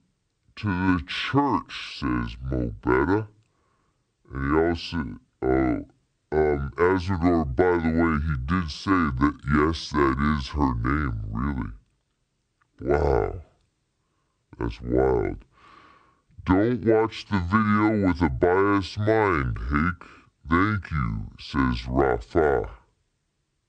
to the church says mo better and he also oh um, asmodor by the way he did say that yes that is her name really wow that's wild don't watch the video with a biased mind hake thank you says rafa